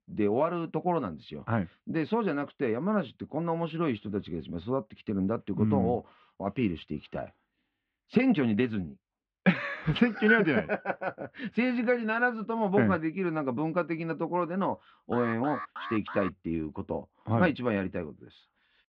て終わるところなんですよ。はい、でそうじゃななくてて山梨ってこんな面白い人たちが育ってきてるんだっていうことをアピールしていきたい、うん、選挙にに出ず政治家にならずとも僕ができるなんか文化的なところでの応援をしていきたいっていうことが一番やりたいことです、は